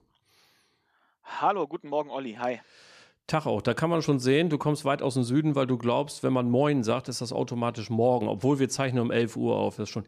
Hallo, guten Morgen, Olli. Hi. Tag auch. Da kann man schon sehen, du kommst weit aus dem Süden, weil du glaubst, wenn man Moin sagt, ist das automatisch morgen. Obwohl wir zeichnen um 11 Uhr auf. Das ist schon